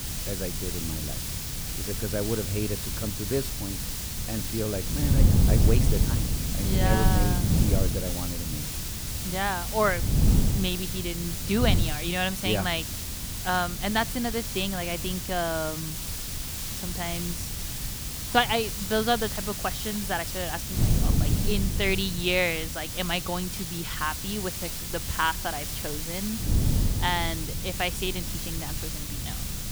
as i did in my life he said because i would have hated to come to this point and feel like, man, I I wasted time. I, I yeah. never made the art that I wanted to make. Yeah. Or maybe he didn't do any art. You know what I'm saying? Yeah. Like, um and that's another thing. Like I think um sometimes so I, I those are the type of questions that I started asking myself. Like, in thirty years, like am I going to be happy with the the path that I've chosen? And if I stayed in teaching, the answer was gonna be no.